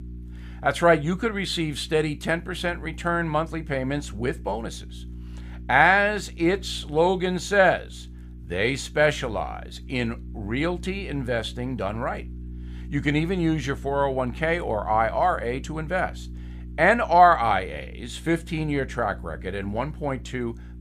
right, you could receive steady 10% return monthly payments with bonuses. As its slogan says. They specialize in realty investing done right. You can even use your 401k or IRA to invest. NRIA's 15 year track record and